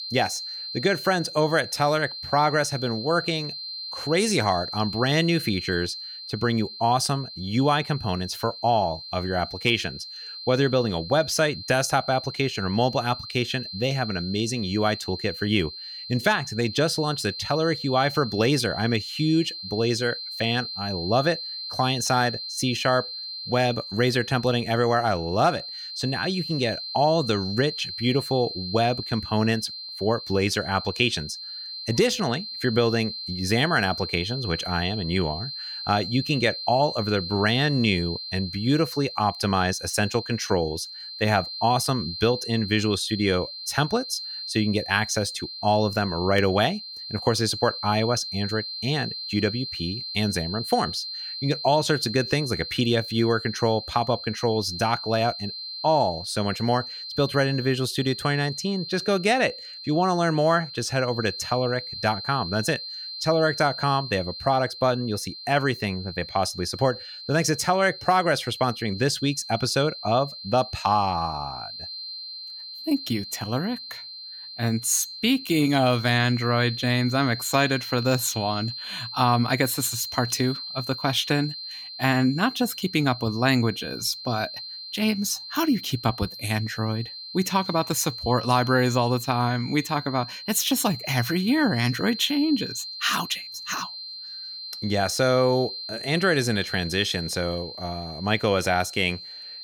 Yes, the good friends over at Teleric Progress have been working crazy hard on brand new features. To bring you awesome UI components for all of your applications. Whether you're building a website, desktop application, or mobile application, they have an amazing UI toolkit for you. In fact, they just launched the Telerik UI for Blazor. I'm a huge Blazor fan, I love it. Client side, C sharp, web, razor templating everywhere, I love it. So now you can get all the rich, beautiful web components for Blazor applications. Additionally, if you're building Xamarin applications, which I am and you are, uh, you can get all of their brand new and beautifully optimized essential controls. They have awesome built in Visual Studio templates, so you can get access to all of them right away. And of course, they support iOS, Android, and UWP and Xamarin Forms. You can get all sorts of good things like a PDF viewer control, pop up controls, doc layout, and all so much more. It's built right into Visual Studio 2019. Just go get it. If you want to learn more, just head over to Telerik.com. That's it, Telerik.com. They have a products button. You'll see everything that they possibly support. So thanks to Telerik Progress for sponsoring this week's episode of The Pod. Thank you, Telerik. And speaking of Android, James, I'm excited for this one. Um, I guess this is part two of the question. And not just keeping up with languages, but James, how do you keep up with Android? We talk about the support libraries all the time. We talk about it's just like every year, Android changes. How, James? How? Yeah. So Android is in a transition. So uh, Michael was asking,